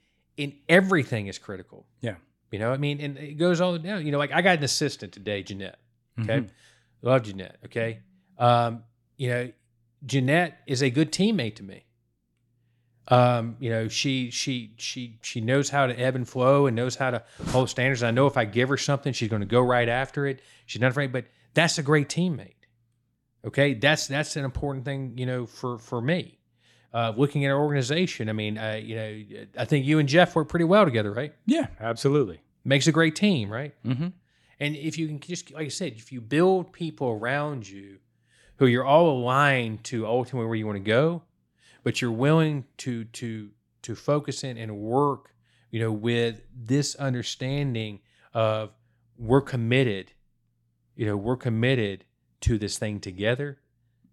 in everything is critical. Yeah. You know, what I mean, and it goes all the way down, you know, like I got an assistant today, Jeanette. Okay. Mm-hmm. Love Jeanette. Okay. Um, you know, Jeanette is a good teammate to me. Um, you know, she she she she knows how to ebb and flow and knows how to hold standards. I know if I give her something, she's gonna go right after it. She's not afraid, but that's a great teammate. Okay. That's that's an important thing, you know, for for me. Uh, looking at our organization i mean I, you know i think you and jeff work pretty well together right yeah absolutely makes a great team right mm-hmm. and if you can just like i said if you build people around you who you're all aligned to ultimately where you want to go but you're willing to to to focus in and work you know with this understanding of we're committed you know we're committed to this thing together